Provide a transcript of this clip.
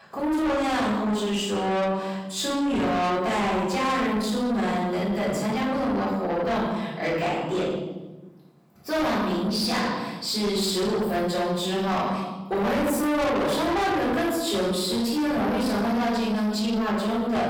工作量，或是说出游、带家人出门等等，参加不同的活动而改变。做完冥想是十五分钟之后。我会做我创办的《哥九十天疗愈肠胃道健康计划》中的